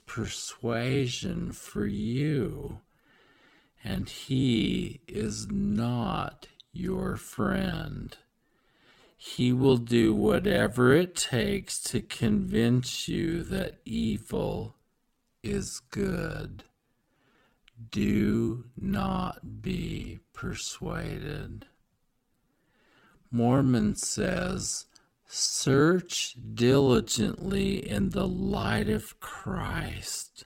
persuasion for you, and he is not your friend. He will do whatever it takes to convince you that evil is good. Do not be persuaded. Mormon says Search diligently in the light of Christ